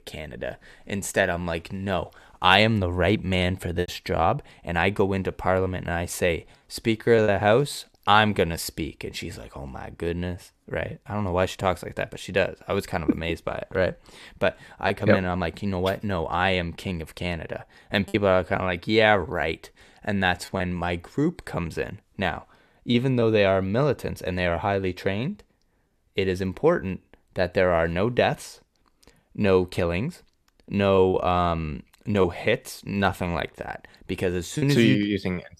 canada instead i'm like no i am the right man for this job and i go into parliament and i say speaker of the house i'm going to speak and she's like oh my goodness right i don't know why she talks like that but she does i was kind of amazed by it right but i come yep. in and i'm like you know what no i am king of canada and people are kind of like yeah right And that's when my group comes in. Now, even though they are militants and they are highly trained, it is important that there are no deaths, no killings, no um, no hits, nothing like that. Because as soon as so you're using